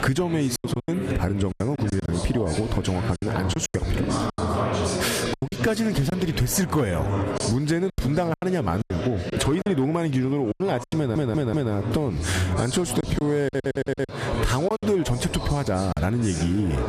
그 점에 있어서는 바른 정당은 국민의당이 필요하고, 더 정확하게는 안철수계가 필요합니다. 거기까지는 계산들이 됐을 거예요. 문제는 분당을 하느냐 마느냐고 저희들이 녹음하는 기준으로 오늘 아침에 나왔던 안철수 대표의 당원들 전체 투표하자라는 얘기